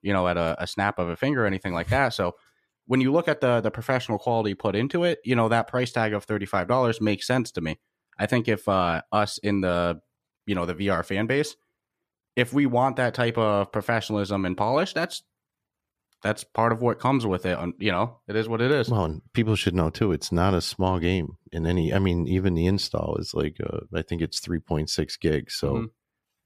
you know, at a, a snap of a finger or anything like that. So when you look at the the professional quality put into it, you know, that price tag of thirty five dollars makes sense to me. I think if uh us in the you know the VR fan base, if we want that type of professionalism and polish, that's that's part of what comes with it. You know, it is what it is. Well, people should know, too. It's not a small game in any. I mean, even the install is like uh, I think it's three point six gigs. So mm-hmm.